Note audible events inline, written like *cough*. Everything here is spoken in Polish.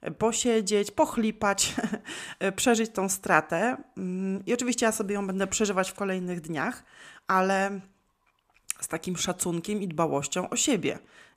Posiedzieć, pochlipać, *noise* przeżyć tą stratę. I oczywiście ja sobie ją będę przeżywać w kolejnych dniach, ale z takim szacunkiem i dbałością o siebie.